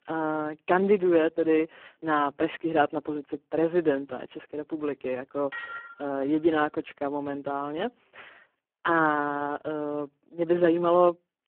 a kandiduje tedy na Pražský hrad na pozici prezidenta České republiky jako e, jediná kočka momentálně. A e, mě by zajímalo,